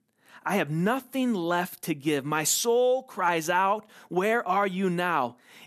I have nothing left to give. My soul cries out, Where are you now?